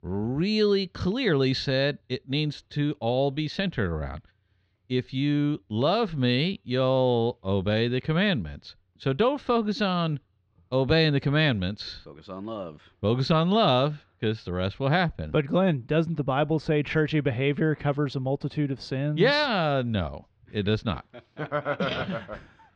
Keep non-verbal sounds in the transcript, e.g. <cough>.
really clearly said it needs to all be centered around. If you love me, you'll obey the commandments. so don't focus on obeying the commandments. focus on love. focus on love because the rest will happen. But Glenn, doesn't the Bible say churchy behavior covers a multitude of sins? Yeah, no, it does not <laughs>